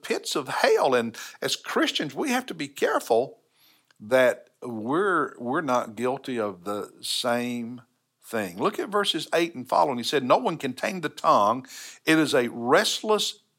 pits of hell, and as christians, we have to be careful that we're, we're not guilty of the same thing. look at verses 8 and following. he said, no one can tame the tongue. it is a restless,